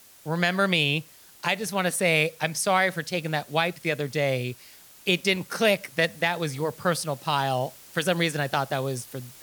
remember me. I just want to say, I'm sorry for taking that wipe the other day. It didn't click that that was your personal pile. For some reason, I thought that was for